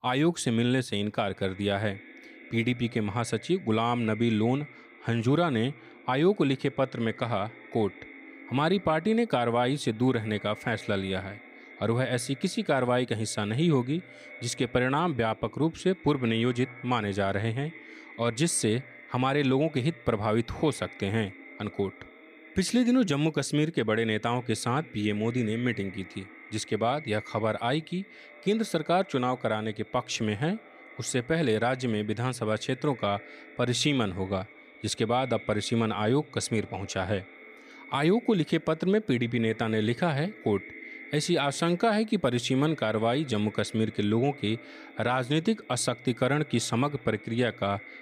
आयोग से मिलने से इनकार कर दिया है पीडीपी के महासचिव गुलाम नबी लोन हंजूरा ने आयोग को लिखे पत्र में कहा कोर्ट हमारी पार्टी ने कार्रवाई से दूर रहने का फैसला लिया है और वह ऐसी किसी कार्रवाई का हिस्सा नहीं होगी जिसके परिणाम व्यापक रूप से पूर्व नियोजित माने जा रहे हैं और जिससे हमारे लोगों के हित प्रभावित हो सकते हैं अनकोट पिछले दिनों जम्मू कश्मीर के बड़े नेताओं के साथ पीएम मोदी ने मीटिंग की थी जिसके बाद यह खबर आई कि केंद्र सरकार चुनाव कराने के पक्ष में है उससे पहले राज्य में विधानसभा क्षेत्रों का परिसीमन होगा जिसके बाद अब परिसीमन आयोग कश्मीर पहुंचा है आयोग को लिखे पत्र में पीडीपी नेता ने लिखा है कोर्ट ऐसी आशंका है कि परिसीमन कार्रवाई जम्मू कश्मीर के लोगों के राजनीतिक अशक्तिकरण की समग्र प्रक्रिया का